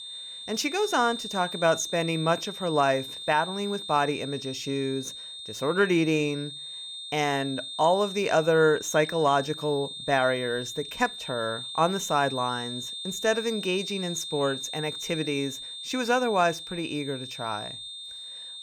And she goes on to talk about spending much of her life battling with body image issues, disordered eating. And all of the other psychological barriers that kept her on the sidelines instead of engaging in sports and activities she was otherwise pretty eager to try.